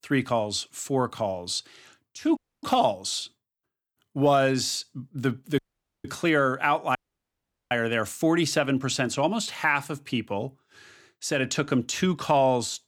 three calls, four calls, two calls. Was the, the clear outlier there? Forty seven percent, so almost half of people said it took them two calls